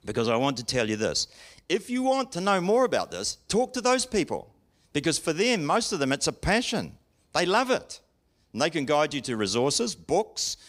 because I want to tell you this. If you want to know more about this, talk to those people because for them, most of them, it's a passion. They love it. And they can guide you to resources, books,